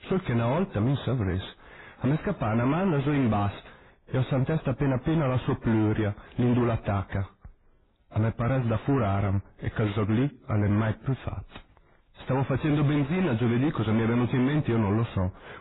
Solo che una volta, min savres, a me scappa una man la zo in basso e ho sentest appena appena la so pluria, l'indul A me parez da furaram, e ka lì alle mai più fat stavo facendo benzina giovedì cosa mi è venuto in mente io non lo so